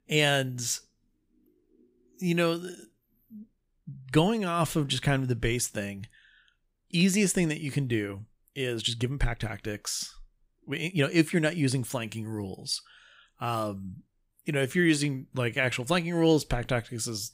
and you know, the, going off of just kind of the base thing, easiest thing that you can do is just give them pack tactics. We, you know, if you're not using flanking rules, um, you know, if you're using like actual flanking rules, pack tactics is,